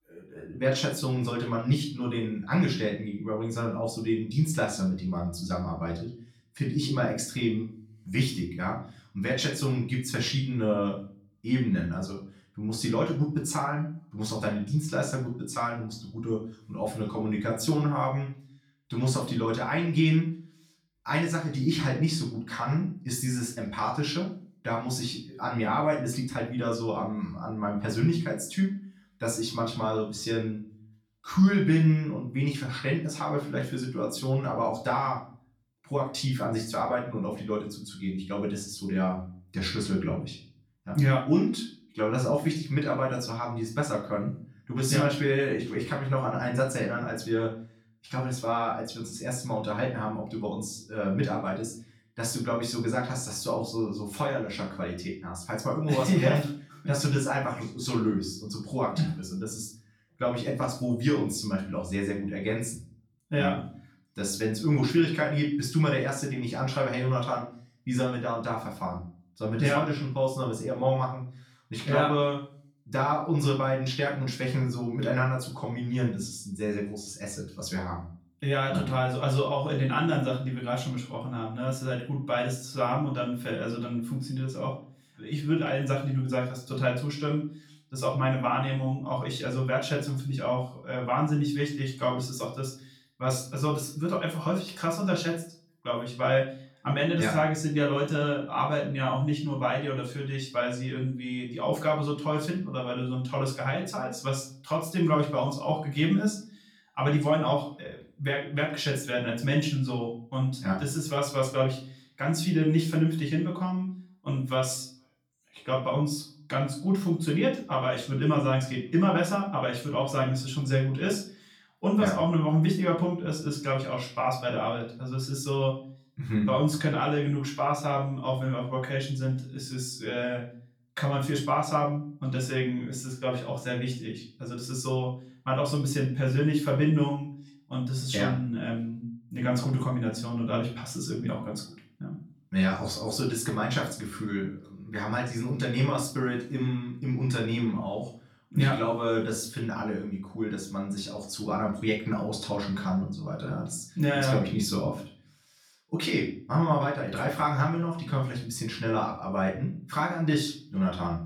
Wertschätzung sollte man nicht nur den Angestellten gegenüberbringen, sondern auch so den Dienstleistern, mit denen man zusammenarbeitet, finde ich immer extrem wichtig, ja? Und Wertschätzung gibt es verschiedene Ebenen. Also du musst die Leute gut bezahlen, du musst auch deine Dienstleister gut bezahlen, du musst eine gute und offene Kommunikation haben, du musst auf die Leute eingehen. Eine Sache, die ich halt nicht so gut kann, ist dieses Empathische. Da muss ich an mir arbeiten. Das liegt halt wieder so am, an meinem Persönlichkeitstyp, dass ich manchmal so ein bisschen kühl cool bin und wenig Verständnis habe vielleicht für Situationen, aber auch da proaktiv an sich zu arbeiten und auf die Leute zuzugehen. Ich glaube, das ist so der, der Schlüssel, glaube ich. Ja. Ja. Und ich glaube, das ist auch wichtig, Mitarbeiter zu haben, die es besser können. Du bist zum ja. Beispiel, ich, ich kann mich noch an einen Satz erinnern, als wir... Ich glaube, das war, als wir uns das erste Mal unterhalten haben, ob du bei uns äh, mitarbeitest, dass du, glaube ich, so gesagt hast, dass du auch so, so Feuerlöscherqualitäten hast. Falls mal irgendwo was brennt, dass du das einfach so löst und so proaktiv bist. Und das ist, glaube ich, etwas, wo wir uns zum Beispiel auch sehr, sehr gut ergänzen. Ja. ja dass, wenn es irgendwo Schwierigkeiten gibt, bist du mal der Erste, den ich anschreibe. Herr Jonathan, wie sollen wir da und da verfahren? Sollen wir das ja. heute schon posten, sollen wir es eher morgen machen? Und ich glaube. Ja. Da unsere beiden Stärken und Schwächen so miteinander zu kombinieren, das ist ein sehr, sehr großes Asset, was wir haben. Ja, ja. total. Also auch in den anderen Sachen, die wir gerade schon besprochen haben. Ne, es ist halt gut, beides zusammen und dann, fällt, also dann funktioniert das auch. Ich würde allen Sachen, die du gesagt hast, total zustimmen. Das ist auch meine Wahrnehmung. Auch ich, also Wertschätzung finde ich auch äh, wahnsinnig wichtig. Ich glaube, das ist auch das, was, also das wird auch einfach häufig krass unterschätzt glaube ich, weil am Ende des ja. Tages sind ja Leute arbeiten ja auch nicht nur bei dir oder für dich, weil sie irgendwie die Aufgabe so toll finden oder weil du so ein tolles Gehalt zahlst, was trotzdem glaube ich bei uns auch gegeben ist. Aber die wollen auch wertgeschätzt werden als Menschen so. Und ja. das ist was, was glaube ich ganz viele nicht vernünftig hinbekommen und was ich glaube bei uns ganz gut funktioniert. Aber ich würde immer sagen, es geht immer besser. Aber ich würde auch sagen, dass es schon sehr gut ist. Und was ja. auch noch ein wichtiger Punkt ist, ist, glaube ich, auch Spaß bei der Arbeit. Also, es ist so, mhm. bei uns können alle genug Spaß haben, auch wenn wir auf Vocation sind. Ist es äh, kann man viel Spaß haben und deswegen ist es, glaube ich, auch sehr wichtig. Also, das ist so, man hat auch so ein bisschen persönlich Verbindung und das ist schon ja. ähm, eine ganz gute Kombination und dadurch passt es irgendwie auch ganz gut. Ja, ja auch, auch so das Gemeinschaftsgefühl. Wir haben halt diesen Unternehmer-Spirit im, im Unternehmen auch. Und ja. Ich glaube, das finden alle irgendwie cool, dass man sich auch zu anderen Projekten austauschen kann und so weiter, ja, das ja, ist ja. glaube ich nicht so oft. Okay, machen wir mal weiter. Drei Fragen haben wir noch, die können wir vielleicht ein bisschen schneller abarbeiten. Frage an dich, Jonathan.